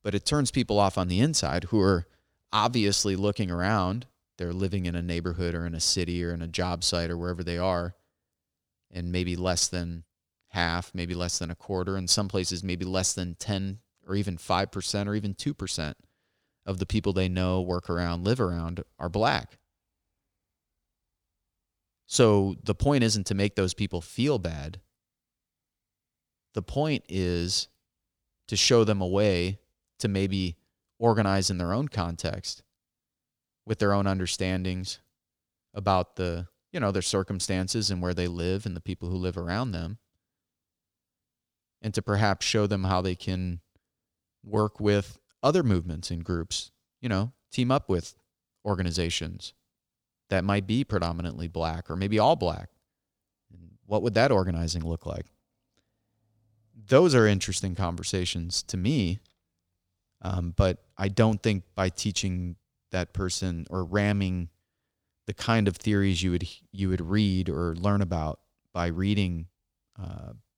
but it turns people off on the inside who are obviously looking around they're living in a neighborhood or in a city or in a job site or wherever they are and maybe less than half maybe less than a quarter in some places maybe less than 10 or even 5% or even 2% of the people they know work around live around are black. So the point isn't to make those people feel bad. The point is to show them a way to maybe organize in their own context with their own understandings about the, you know, their circumstances and where they live and the people who live around them. And to perhaps show them how they can work with other movements and groups, you know, team up with organizations that might be predominantly black or maybe all black. What would that organizing look like? Those are interesting conversations to me, um, but I don't think by teaching that person or ramming the kind of theories you would you would read or learn about by reading uh,